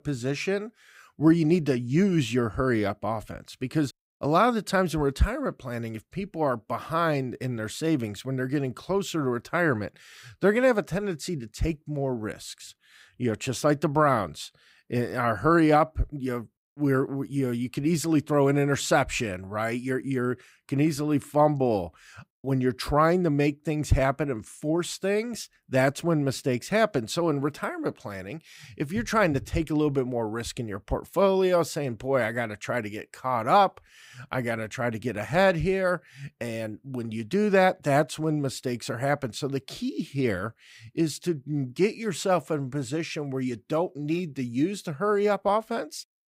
position where you need to use your hurry up offense because a lot of the times in retirement planning, if people are behind in their savings, when they're getting closer to retirement, they're gonna have a tendency to take more risks. You know, just like the Browns in our hurry up, you know, we're, you know, you can easily throw an interception, right? You're, you're can easily fumble when you're trying to make things happen and force things. That's when mistakes happen. So in retirement planning, if you're trying to take a little bit more risk in your portfolio, saying, "Boy, I got to try to get caught up, I got to try to get ahead here," and when you do that, that's when mistakes are happen. So the key here is to get yourself in a position where you don't need the to use the hurry up offense.